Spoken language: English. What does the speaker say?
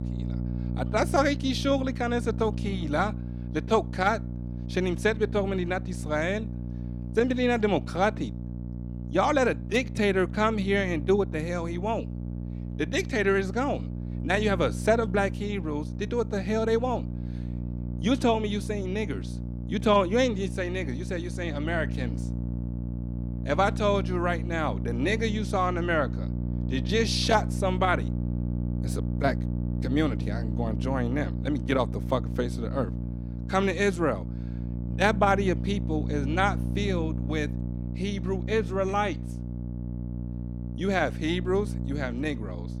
Y'all let a dictator come here and do what the hell he wants. The dictator is gone. Now you have a set of black heroes. They do what the hell they want. You told me you saying niggers. You told you ain't just saying niggers. You said you saying Americans. If I told you right now, the nigger you saw in America, they just shot somebody. It's a black community. I can go and join them. Let me get off the fucking face of the earth. Come to Israel. That body of people is not filled with Hebrew Israelites. You have Hebrews, you have Negroes.